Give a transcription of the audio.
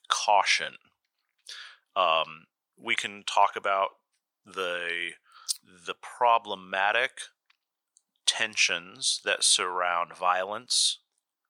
caution. Um, we can talk about the the problematic tensions that surround violence